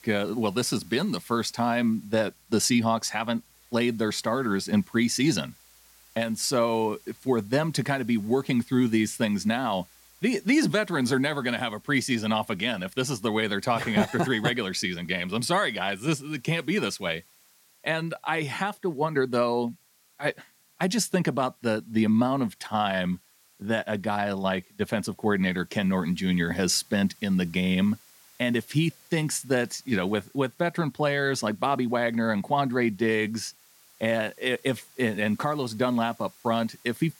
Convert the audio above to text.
uh, well, this has been the first time that the Seahawks haven't played their starters in preseason. And so for them to kind of be working through these things now, the, these veterans are never going to have a preseason off again if this is the way they're talking after three regular season games. I'm sorry, guys, this it can't be this way. And I have to wonder, though, I. I just think about the the amount of time that a guy like defensive coordinator Ken Norton Jr. has spent in the game, and if he thinks that you know, with with veteran players like Bobby Wagner and Quandre Diggs, and if and, and Carlos Dunlap up front, if he